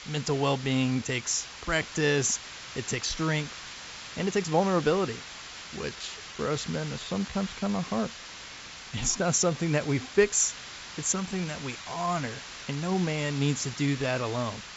mental well being takes practice, it takes strength, and it takes vulnerability, which for us men is sometimes kind of hard. It's not something that we fix, it's something that we honor. And no man needs to do that alone.